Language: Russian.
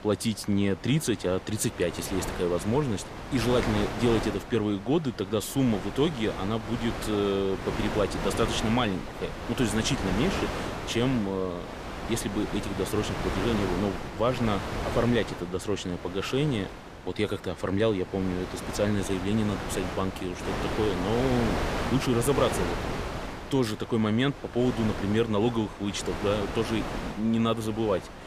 не 30, а 35, если есть такая возможность. И желательно делать это в первые годы, тогда сумма в итоге она будет э, по переплате достаточно маленькая, ну то есть значительно меньше, чем э, если бы этих досрочных платежей не было. Но важно оформлять это досрочное погашение. Вот я как-то оформлял, я помню, это специальное заявление надо писать в банке, что-то такое, но лучше разобраться в этом тоже такой момент по поводу, например, налоговых вычетов, да, тоже не надо